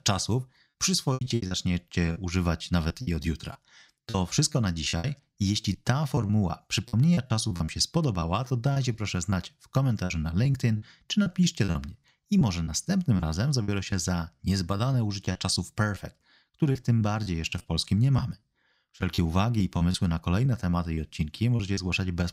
czasów przyswoicie i zaczniecie używać nawet i od jutra. To wszystko na dzisiaj. Jeśli ta formuła przypomnienia czasów Wam się spodobała, to dajcie proszę znać w komentarzu na LinkedIn, czy napiszcie do mnie. I może następnym razem zabiorę się za niezbadane użycia czasów perfect, których tym bardziej jeszcze w polskim nie mamy. Wszelkie uwagi i pomysły na kolejne tematy i odcinki możecie zgłaszać